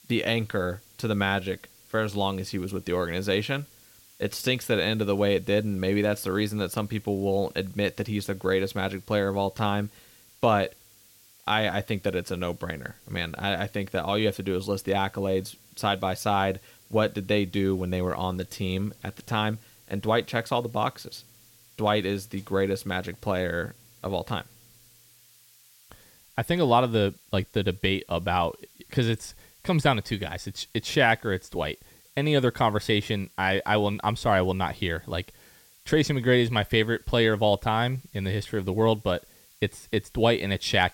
the anchor to the magic for as long as he was with the organization it stinks that end of the way it did and maybe that's the reason that some people will not admit that he's the greatest magic player of all time but i, I think that it's a no-brainer i mean I, I think that all you have to do is list the accolades side by side what did they do when they were on the team at the time and dwight checks all the boxes dwight is the greatest magic player of all time i think a lot of the like the debate about because it's comes down to two guys it's it's Shaq or it's Dwight any other conversation I I will I'm sorry I will not hear like Tracy McGrady is my favorite player of all time in the history of the world but it's it's Dwight and it's